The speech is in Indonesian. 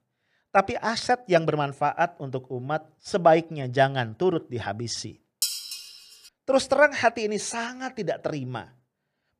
Tapi aset yang bermanfaat untuk umat sebaiknya jangan turut dihabisi. Terus terang hati ini sangat tidak terima.